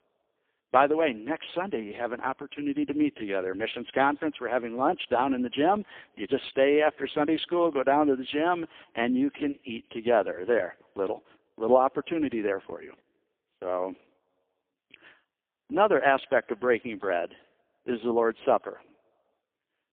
By the way, next Sunday you have an opportunity to meet together. Missions Conference, we're having lunch down in the gym. You just stay after Sunday school, go down to the gym, and you can eat together. There, little, little opportunity there for you. So another aspect of breaking bread is the lord's supper.